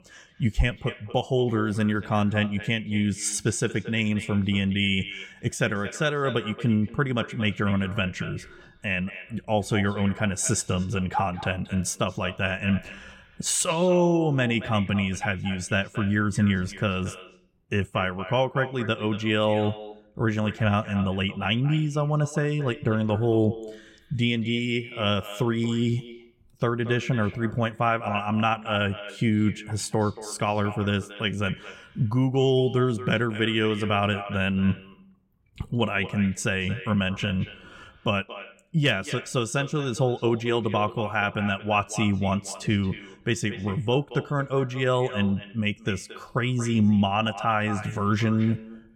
you can't put beholders in your content, you can't use specific names from D&D etc. Cetera, etc. Cetera, but you can pretty much make your own adventures and also your own kind of systems and content and stuff like that and so many companies have used that for years and years because if i recall correctly the ogl originally came out in the late 90s i want to say like during the whole d d uh three third edition or 3.5 I don't, i'm not a huge historic scholar for this like i said google there's better videos about it than what i can say or mention but yeah, so so essentially this whole OGL debacle happened that Watsi wants to basically revoke the current OGL and make this crazy monetized version